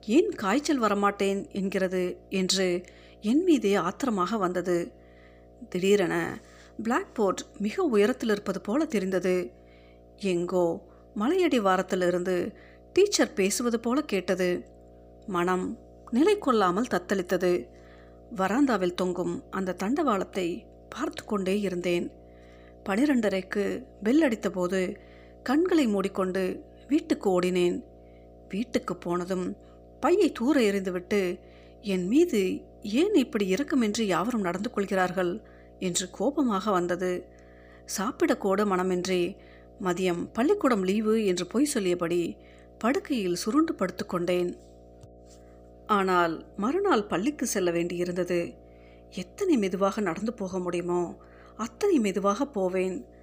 ஏன் காய்ச்சல் வரமாட்டேன் என்கிறது என்று என் மீதே ஆத்திரமாக வந்தது திடீரென பிளாக்போர்ட் மிக உயரத்தில் இருப்பது போல தெரிந்தது எங்கோ மலையடி வாரத்திலிருந்து டீச்சர் பேசுவது போல கேட்டது மனம் நிலை கொள்ளாமல் தத்தளித்தது வராந்தாவில் தொங்கும் அந்த தண்டவாளத்தை பார்த்து கொண்டே இருந்தேன் பனிரெண்டரைக்கு பெல் போது கண்களை மூடிக்கொண்டு வீட்டுக்கு ஓடினேன் வீட்டுக்கு போனதும் பையை தூர எறிந்துவிட்டு என் மீது ஏன் இப்படி இறக்குமென்று யாவரும் நடந்து கொள்கிறார்கள் என்று கோபமாக வந்தது சாப்பிடக்கூட மனமின்றி மதியம் பள்ளிக்கூடம் லீவு என்று பொய் சொல்லியபடி படுக்கையில் சுருண்டு படுத்து கொண்டேன் ஆனால் மறுநாள் பள்ளிக்கு செல்ல வேண்டியிருந்தது எத்தனை மெதுவாக நடந்து போக முடியுமோ அத்தனை மெதுவாக போவேன்